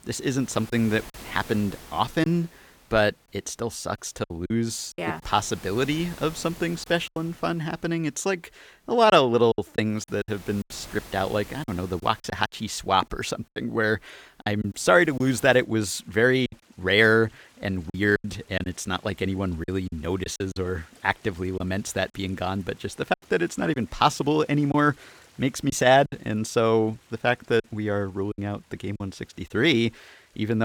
this isn't something that happened often. But it still sucks to lose yeah. the possibility of something special and fun happening. It's like a lot of little things that have been stripped out, like, I don't know, the Waxahachi swap or something, where I'm sorry to lose that. It was very rare and weird. And it's not like anyone really notices or actively laments that being gone, but just the fact that it's not even possible anymore. Makes me sad. And so the fact that we are ruling out the game 163, even